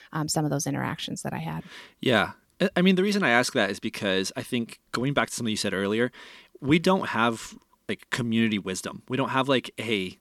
um, some of those interactions that I had. Yeah. I mean, the reason I ask that is because I think, going back to something you said earlier, we don't have, like, community wisdom. We don't have, like, a